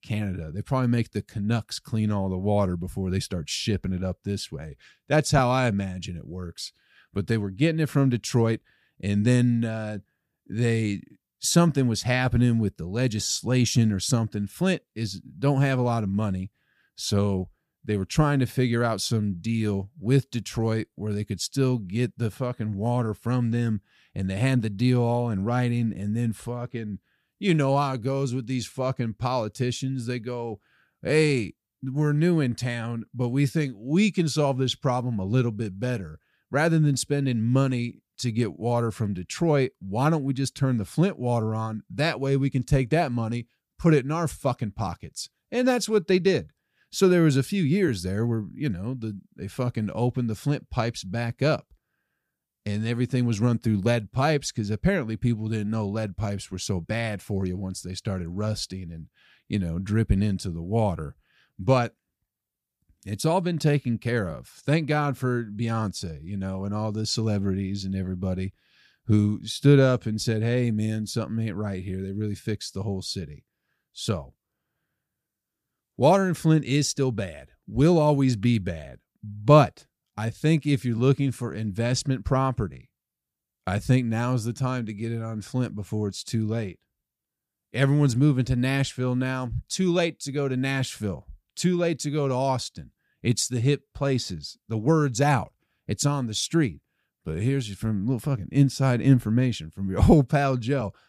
Canada. They probably make the Canucks clean all the water before they start shipping it up this way. That's how I imagine it works. But they were getting it from Detroit, and then uh, they something was happening with the legislation or something flint is don't have a lot of money so they were trying to figure out some deal with detroit where they could still get the fucking water from them and they had the deal all in writing and then fucking you know how it goes with these fucking politicians they go hey we're new in town but we think we can solve this problem a little bit better rather than spending money to get water from Detroit, why don't we just turn the Flint water on? That way we can take that money, put it in our fucking pockets. And that's what they did. So there was a few years there where, you know, the, they fucking opened the Flint pipes back up. And everything was run through lead pipes cuz apparently people didn't know lead pipes were so bad for you once they started rusting and, you know, dripping into the water. But it's all been taken care of. Thank God for Beyonce, you know, and all the celebrities and everybody who stood up and said, Hey, man, something ain't right here. They really fixed the whole city. So, water in Flint is still bad, will always be bad. But I think if you're looking for investment property, I think now is the time to get it on Flint before it's too late. Everyone's moving to Nashville now. Too late to go to Nashville, too late to go to Austin. It's the hip places, the words out. It's on the street. But here's from little fucking inside information from your old pal